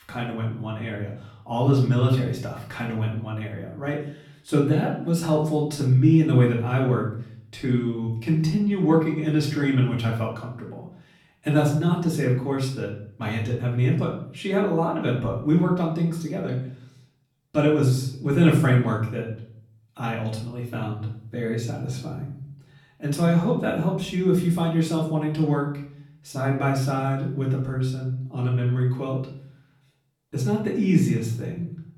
kind of went in one area, all his military stuff kind of went in one area, right? So, that was helpful to me in the way that I work to continue working in a stream in which I felt comfortable. And that's not to say, of course, that my aunt didn't have any input. She had a lot of input. We worked on things together, but it was within a framework that I ultimately found very satisfying. And so, I hope that helps you if you find yourself wanting to work side by side with a person on a memory quilt. It's not the easiest thing,